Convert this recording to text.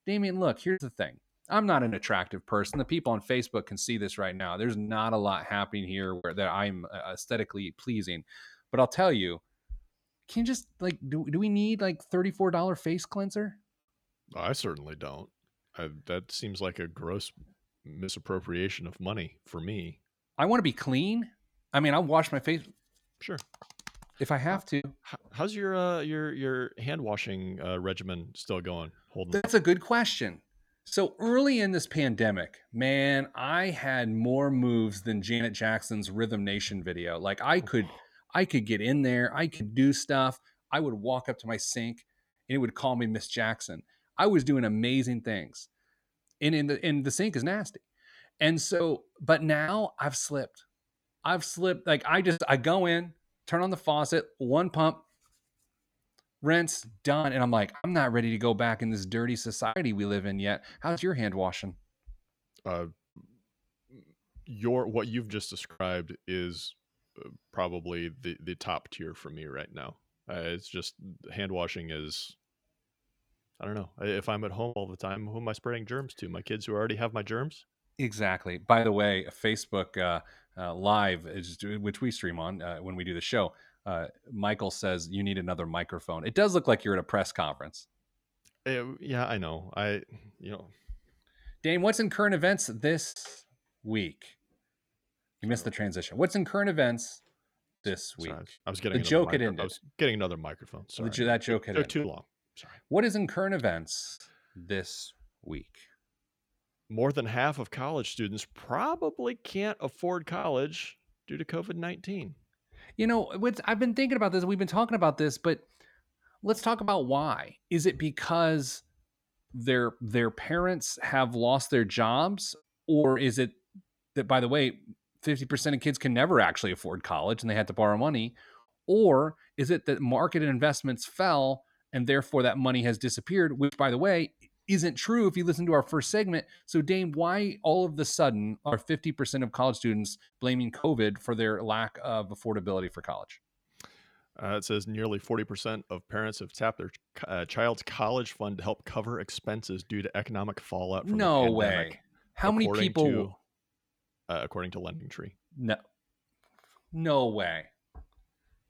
Damien, look, here's the thing. I'm not an attractive person. The people on Facebook can see this right now. There's not a lot happening here where that I'm aesthetically pleasing, but I'll tell you, can you just like do, do we need like $34 face cleanser? I certainly don't. I've, that seems like a gross misappropriation of money for me. I want to be clean. I mean, I will wash my face. Sure, if I have to. How's your uh, your your hand washing uh, regimen still going? That's that? a good question. So early in this pandemic, man, I had more moves than Janet Jackson's Rhythm Nation video. Like, I could I could get in there. I could do stuff. I would walk up to my sink, and it would call me Miss Jackson. I was doing amazing things. And in the in the sink is nasty, and so but now I've slipped. I've slipped like I just I go in, turn on the faucet, one pump, rinse, done, and I'm like I'm not ready to go back in this dirty society we live in yet. How's your hand washing? Uh, your what you've just described is probably the the top tier for me right now. Uh, it's just hand washing is I don't know if I'm at home all the time. Who am I spreading germs to? My kids who already have my germs. Exactly. By the way, Facebook uh, uh, Live, is, which we stream on uh, when we do the show, uh, Michael says you need another microphone. It does look like you're at a press conference. Uh, yeah, I know. I, you know, Dame. What's in current events this week? You Sorry. missed the transition. What's in current events this Sorry. week? I was getting the joke. It micro- Getting another microphone. Sorry, oh, that joke it, They're ended. Too long. Sorry. What is in current events this week? More than half of college students probably can't afford college due to COVID 19. You know, I've been thinking about this, we've been talking about this, but let's talk about why. Is it because their, their parents have lost their jobs? Or is it that, by the way, 50% of kids can never actually afford college and they had to borrow money? Or is it that market investments fell and therefore that money has disappeared, which, by the way, isn't true if you listen to our first segment so dame why all of the sudden are 50% of college students blaming covid for their lack of affordability for college uh, it says nearly 40% of parents have tapped their uh, child's college fund to help cover expenses due to economic fallout from no the pandemic, way how many people to, uh, according to lending tree no no way